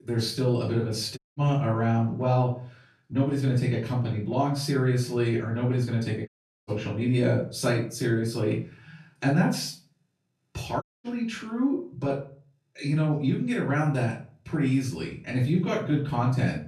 there's still a bit of a stigma around well, nobody's going to take a company blog seriously or nobody's going to take a company social media site seriously. And that's partially true, but you know, you can get around that pretty easily. And if you've got good content